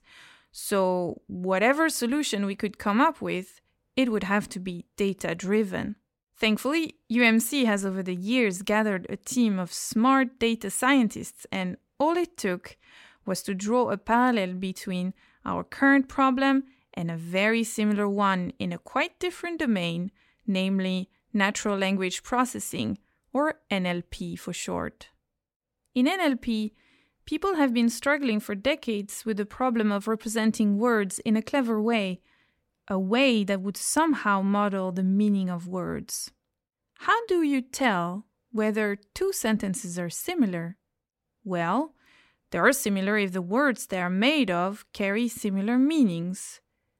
So, whatever solution we could come up with, it would have to be data driven. Thankfully, UMC has over the years gathered a team of smart data scientists, and all it took was to draw a parallel between our current problem. And a very similar one in a quite different domain, namely natural language processing, or NLP for short. In NLP, people have been struggling for decades with the problem of representing words in a clever way, a way that would somehow model the meaning of words. How do you tell whether two sentences are similar? Well, they are similar if the words they are made of carry similar meanings.